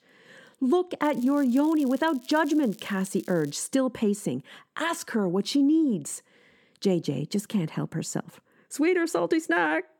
Look at your yoni without judgment, Cassie urged, still pacing. Ask her what she needs. JJ just can't help herself. Sweet or salty snack?